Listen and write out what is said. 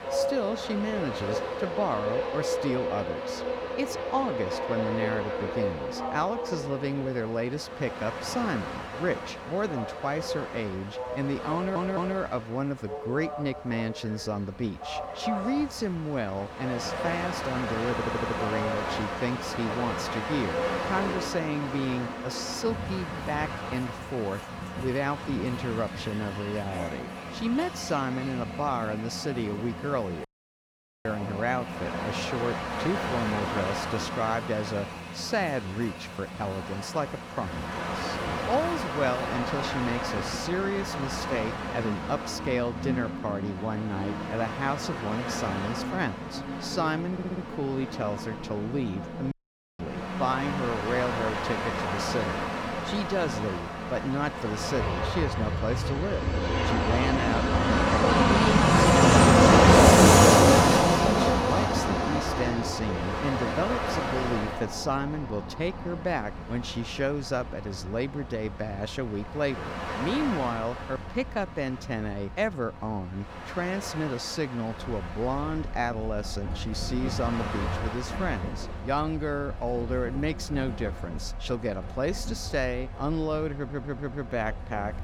Still, she manages to borrow or steal others. It's August when the narrative begins. Alex is living with her latest pickup, Simon, rich, more than twice her age, and the owner of one of the great Nick mansions on the beach. She reads him well and is fast on delivering what she thinks he wants to hear. Conversing being a silky back and forth. Without the interruption of reality. She met Simon in a bar in the city a week earlier. wearing her outfit, a short, too formal dress described as a sad reach for elegance, like a prom dress. All's well until she makes a serious mistake at an upscale dinner party one night at a house of one of Simon's friends. Simon coolly tells her to leave immediately, buying her a railroad ticket to the city. She does leave, but not for the city; she has no place to live." She ran out on her old roommates owing the money. She has nothing, but she likes the East End scene and develops a belief that Simon will take her back when she shows up at his Labor Day bash a week later. Meanwhile, her pickup antennae ever on transmit a signal to a blonde adolescent she sees on the beach with his friends. Younger, older, it makes no difference. She'll get a place to stay, unload her backpack,